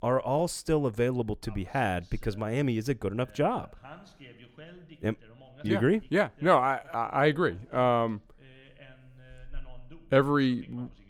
are all still available to be had because miami is a good enough job Am, you yeah. agree yeah no i i agree um Every,